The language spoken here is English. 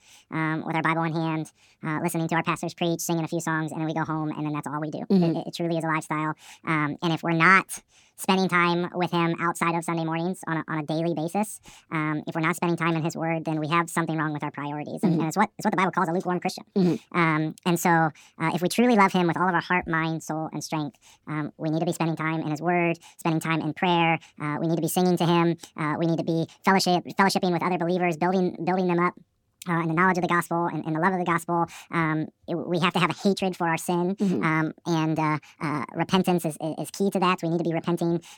um, with our Bible in hand, uh, listening to our pastors preach, singing a few songs, and then we go home, and then that's all we do. Mm-hmm. It, it, it truly is a lifestyle, um, and if we're not spending time with Him outside of Sunday mornings on a on a daily basis. Um, if we're not spending time in his word, then we have something wrong with our priorities. And, mm-hmm. and it's what, it's what the Bible calls a lukewarm Christian. Mm-hmm. Um, and so, uh, if we truly love him with all of our heart, mind, soul, and strength, um, we need to be spending time in his word, spending time in prayer. Uh, we need to be singing to him. Uh, we need to be fellowship, fellowshipping with other believers, building, building them up uh, and the knowledge of the gospel and, and the love of the gospel. Um, it, we have to have a hatred for our sin. Mm-hmm. Um, and, uh, uh, repentance is, is, is key to that. We need to be repenting.